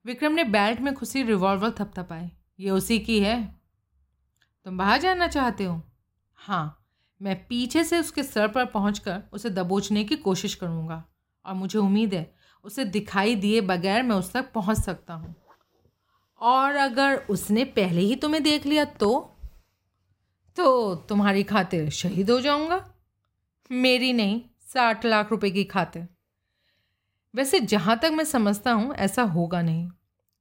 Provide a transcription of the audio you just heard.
विक्रम ने बैल्ट में खुशी रिवॉल्वर थपथपाई ये उसी की है तुम बाहर जाना चाहते हो हाँ मैं पीछे से उसके सर पर पहुँच उसे दबोचने की कोशिश करूँगा और मुझे उम्मीद है उसे दिखाई दिए बगैर मैं उस तक पहुँच सकता हूँ और अगर उसने पहले ही तुम्हें देख लिया तो तो तुम्हारी खातिर शहीद हो जाऊँगा मेरी नहीं साठ लाख रुपए की खातिर वैसे जहाँ तक मैं समझता हूँ ऐसा होगा नहीं